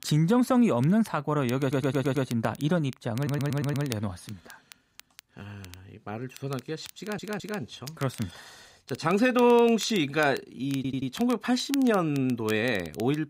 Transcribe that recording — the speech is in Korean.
진정성이 없는 사고로 여겨진다 이런 입장을 내놓았습니다. 아, 말을 주선하기가 쉽지가 않죠. 그렇습니다. 자, 장세동 씨, 그러니까 이 1980년도에